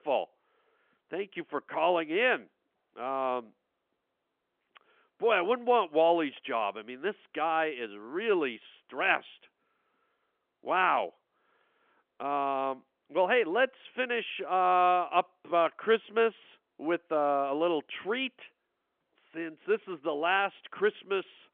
thank you for calling in um, boy i wouldn't want wally's job i mean this guy is really stressed wow um, well hey let's finish uh, up uh, christmas with uh, a little treat since this is the last christmas